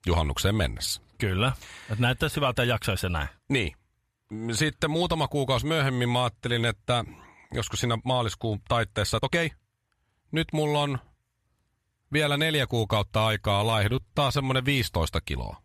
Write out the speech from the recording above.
juhannuksen mennessä. Kyllä. Et näyttäisi hyvältä jaksoisi näin. Niin. Sitten muutama kuukausi myöhemmin mä ajattelin, että joskus siinä maaliskuun taitteessa, että okei, nyt mulla on vielä neljä kuukautta aikaa laihduttaa semmoinen 15 kiloa.